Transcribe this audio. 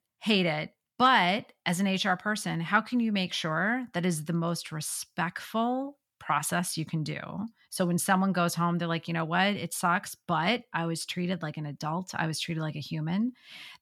hate it. But as an HR person, how can you make sure that is the most respectful process you can do? So, when someone goes home, they're like, you know what? It sucks, but I was treated like an adult. I was treated like a human.